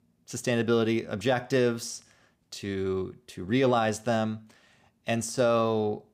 sustainability objectives to, to realize them. And so,